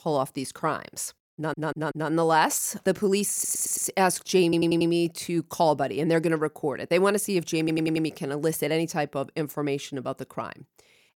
off these crimes. Nonetheless, the police ask Jamie to call Buddy and they're going to record it. They want to see if Jamie can elicit any type of information about the crime.